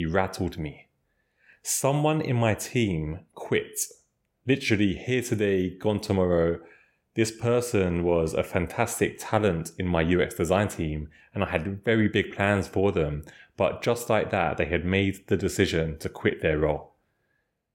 rattled me. Someone in my team quit. Literally here today, gone tomorrow. This person was a fantastic talent in my UX design team, and I had very big plans for them. But just like that, they had made the decision to quit their role.